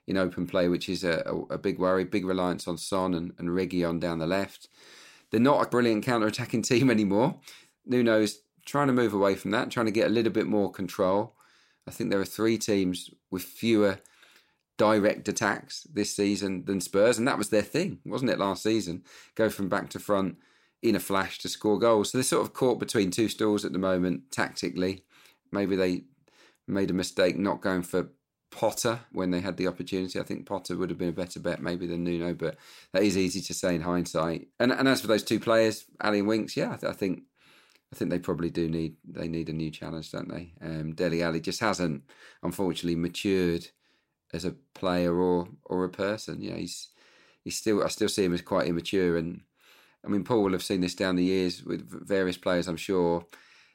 in open play which is a, a, a big worry big reliance on son and, and reggie on down the left they're not a brilliant counter-attacking team anymore nuno is trying to move away from that trying to get a little bit more control i think there are three teams with fewer Direct attacks this season than Spurs, and that was their thing, wasn't it? Last season, go from back to front in a flash to score goals. So they're sort of caught between two stools at the moment tactically. Maybe they made a mistake not going for Potter when they had the opportunity. I think Potter would have been a better bet, maybe than Nuno, but that is easy to say in hindsight. And, and as for those two players, Ali and Winks, yeah, I think I think they probably do need they need a new challenge, don't they? Um Delhi Ali just hasn't unfortunately matured as a player or or a person. Yeah, he's he's still I still see him as quite immature and I mean Paul will have seen this down the years with various players I'm sure.